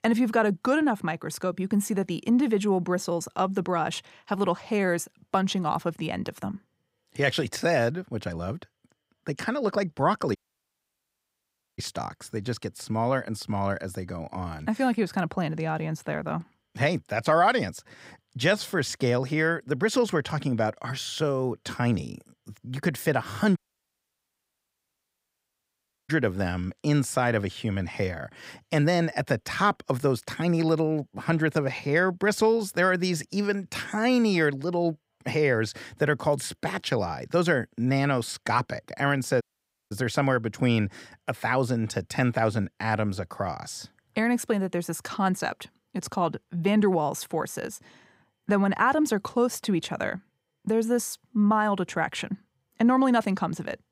And if you've got a good enough microscope, you can see that the individual bristles of the brush have little hairs bunching off of the end of them. He actually said, which I loved, they kind of look like broccoli stalks. They just get smaller and smaller as they go on. I feel like he was kind of playing to the audience there, though. Hey, that's our audience. Just for scale here, the bristles we're talking about are so tiny. You could fit a hundred of them inside of a human hair. And then at the top of those tiny little hundredth of a hair bristles, there are these even tinier little. Hairs that are called spatulae. Those are nanoscopic. Aaron says they're somewhere between a thousand to ten thousand atoms across. Aaron explained that there's this concept, it's called van der Waals forces, that when atoms are close to each other, there's this mild attraction. And normally nothing comes of it